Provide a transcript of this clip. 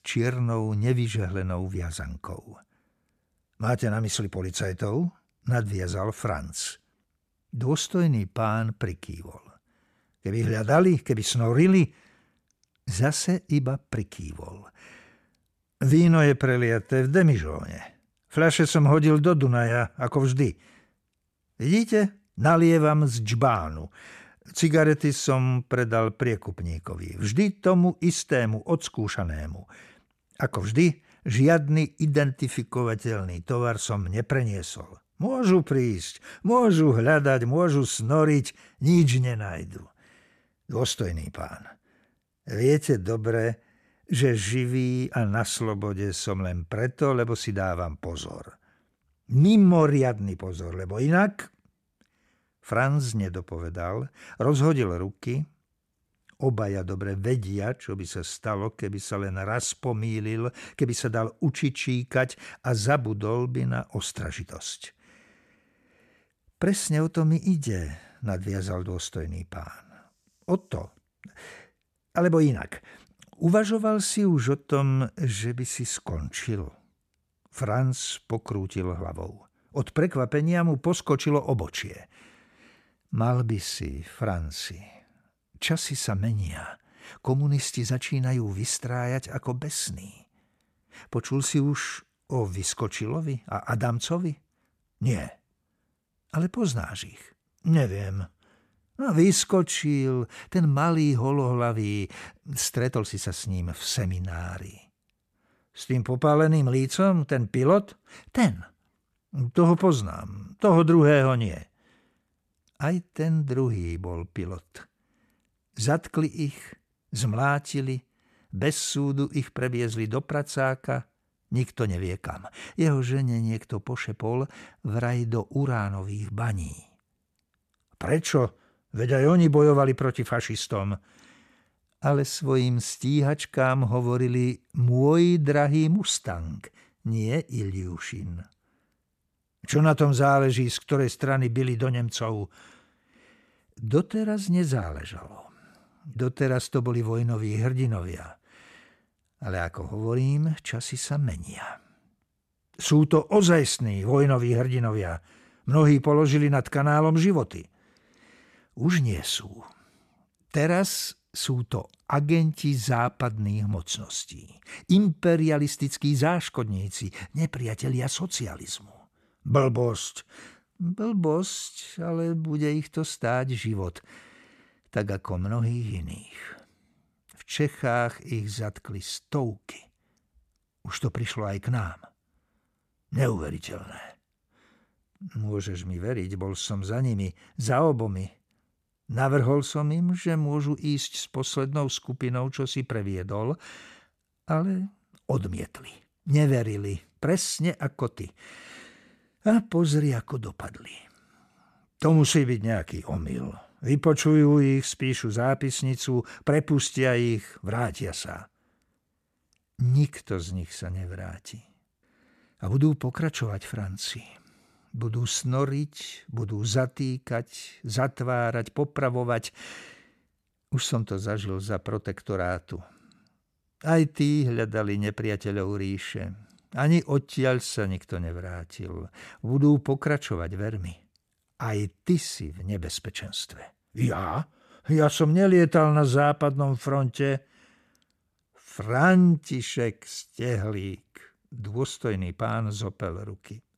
čiernou nevyžehlenou viazankou. Máte na mysli policajtov? Nadviazal Franc. Dôstojný pán prikývol. Keby hľadali, keby snorili, zase iba prikývol. Víno je preliate v demižóne. Flaše som hodil do Dunaja, ako vždy. Vidíte? Nalievam z džbánu. Cigarety som predal priekupníkovi. Vždy tomu istému, odskúšanému. Ako vždy, žiadny identifikovateľný tovar som nepreniesol. Môžu prísť, môžu hľadať, môžu snoriť, nič nenajdu. Dôstojný pán, viete dobre, že živý a na slobode som len preto, lebo si dávam pozor mimoriadný pozor, lebo inak... Franz nedopovedal, rozhodil ruky, obaja dobre vedia, čo by sa stalo, keby sa len raz pomýlil, keby sa dal učičíkať a zabudol by na ostražitosť. Presne o to mi ide, nadviazal dôstojný pán. O to. Alebo inak. Uvažoval si už o tom, že by si skončil. Franz pokrútil hlavou. Od prekvapenia mu poskočilo obočie. Mal by si, Franci. Časy sa menia. Komunisti začínajú vystrájať ako besní. Počul si už o Vyskočilovi a Adamcovi? Nie. Ale poznáš ich? Neviem. A vyskočil, ten malý holohlavý, stretol si sa s ním v seminári. S tým popáleným lícom, ten pilot? Ten. Toho poznám, toho druhého nie. Aj ten druhý bol pilot. Zatkli ich, zmlátili, bez súdu ich previezli do pracáka, nikto nevie kam. Jeho žene niekto pošepol vraj do uránových baní. Prečo? Veď aj oni bojovali proti fašistom ale svojim stíhačkám hovorili môj drahý Mustang, nie Iliušin. Čo na tom záleží, z ktorej strany byli do Nemcov? Doteraz nezáležalo. Doteraz to boli vojnoví hrdinovia. Ale ako hovorím, časy sa menia. Sú to ozajstní vojnoví hrdinovia. Mnohí položili nad kanálom životy. Už nie sú. Teraz sú to agenti západných mocností, imperialistickí záškodníci, nepriatelia socializmu. Blbosť. Blbosť, ale bude ich to stáť život. Tak ako mnohých iných. V Čechách ich zatkli stovky. Už to prišlo aj k nám. Neuveriteľné. Môžeš mi veriť, bol som za nimi, za obomi. Navrhol som im, že môžu ísť s poslednou skupinou, čo si previedol, ale odmietli. Neverili. Presne ako ty. A pozri, ako dopadli. To musí byť nejaký omyl. Vypočujú ich, spíšu zápisnicu, prepustia ich, vrátia sa. Nikto z nich sa nevráti. A budú pokračovať Francii budú snoriť, budú zatýkať, zatvárať, popravovať. Už som to zažil za protektorátu. Aj tí hľadali nepriateľov ríše. Ani odtiaľ sa nikto nevrátil. Budú pokračovať vermi. Aj ty si v nebezpečenstve. Ja? Ja som nelietal na západnom fronte. František Stehlík, dôstojný pán z opel ruky.